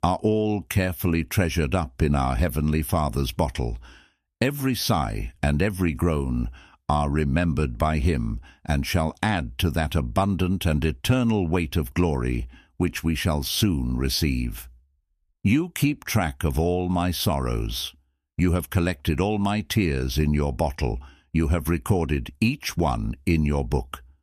are all carefully treasured up in our heavenly Father's bottle every sigh and every groan Are remembered by him and shall add to that abundant and eternal weight of glory which we shall soon receive. You keep track of all my sorrows, you have collected all my tears in your bottle, you have recorded each one in your book.